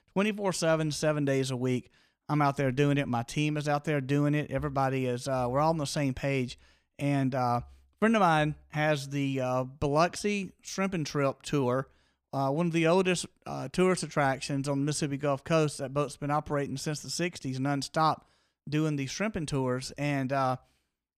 7, seven days a week, I'm out there doing it. My team is out there doing it. Everybody is, uh, we're all on the same page. And uh, a friend of mine has the uh, Biloxi Shrimp and Trip Tour, uh, one of the oldest uh, tourist attractions on the Mississippi Gulf Coast. That boat's been operating since the 60s, nonstop doing these shrimping and tours. And, uh,